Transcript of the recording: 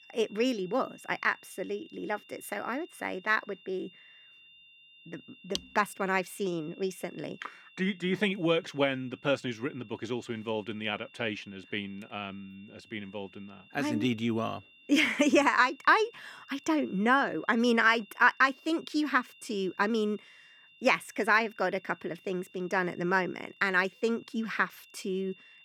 it really was. I absolutely loved it. So I would say that would be. The, the best one I've seen recently. Do you do you think it works when the person who's written the book is also involved in the adaptation? Has been um has been involved in that? As I'm, indeed you are. Yeah, yeah. I, I, I don't know. I mean, I, I, I think you have to. I mean, yes, because I have got a couple of things being done at the moment, and I think you have to